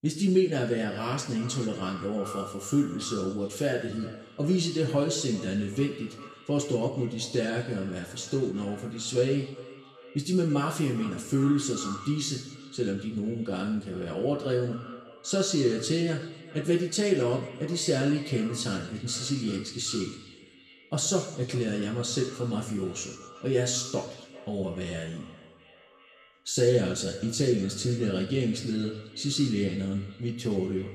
hvis de mener at være rasende intolerante over for forfølgelse og uretfærdighed, og vise det højsind, der er nødvendigt for at stå op mod de stærke og være forstående over for de svage, hvis de med mafia mener følelser som disse, selvom de nogle gange kan være overdrevne, så siger jeg til jer, at hvad de taler om, er de særlige kendetegn ved den sicilianske sjæl. Og så erklærer jeg mig selv for mafioso, og jeg er stolt over at være en sagde altså Italiens tidligere regeringsleder, sicilianeren Vittorio